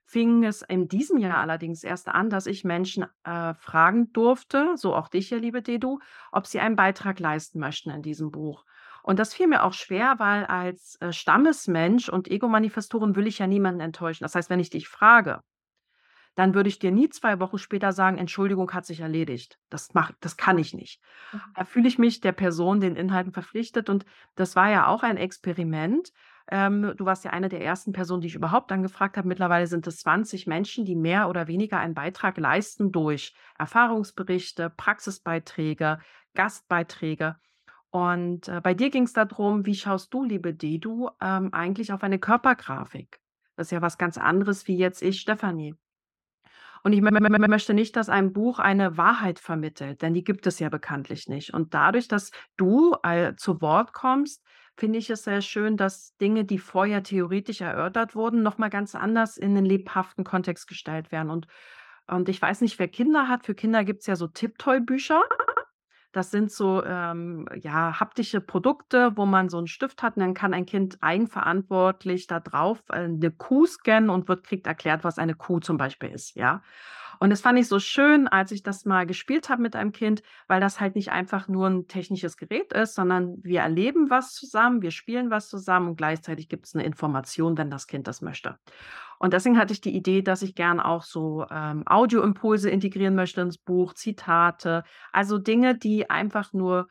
fing es in diesem Jahr allerdings erst an, dass ich Menschen äh, fragen durfte, so auch dich, ja, liebe DeDu, ob sie einen Beitrag leisten möchten in diesem Buch. Und das fiel mir auch schwer, weil als äh, Stammesmensch und ego manifestoren will ich ja niemanden enttäuschen. Das heißt, wenn ich dich frage, dann würde ich dir nie zwei Wochen später sagen, Entschuldigung, hat sich erledigt. Das macht, das kann ich nicht. Da fühle ich mich der Person, den Inhalten verpflichtet. Und das war ja auch ein Experiment. Ähm, du warst ja eine der ersten Personen, die ich überhaupt angefragt habe. Mittlerweile sind es 20 Menschen, die mehr oder weniger einen Beitrag leisten durch Erfahrungsberichte, Praxisbeiträge, Gastbeiträge. Und äh, bei dir ging es darum, wie schaust du, liebe Dedu, ähm, eigentlich auf eine Körpergrafik? Das ist ja was ganz anderes wie jetzt ich, Stefanie und ich möchte nicht, dass ein Buch eine Wahrheit vermittelt, denn die gibt es ja bekanntlich nicht. Und dadurch, dass du zu Wort kommst, finde ich es sehr schön, dass Dinge, die vorher theoretisch erörtert wurden, noch mal ganz anders in den lebhaften Kontext gestellt werden. Und, und ich weiß nicht, wer Kinder hat. Für Kinder gibt es ja so tipp bücher Das sind so ähm, ja haptische Produkte, wo man so einen Stift hat. Und dann kann ein Kind eigenverantwortlich da drauf eine Kuh scannen und wird kriegt erklärt, was eine Kuh zum Beispiel ist. Ja. Und das fand ich so schön, als ich das mal gespielt habe mit einem Kind, weil das halt nicht einfach nur ein technisches Gerät ist, sondern wir erleben was zusammen, wir spielen was zusammen und gleichzeitig gibt es eine Information, wenn das Kind das möchte. Und deswegen hatte ich die Idee, dass ich gern auch so ähm, Audioimpulse integrieren möchte ins Buch, Zitate, also Dinge, die einfach nur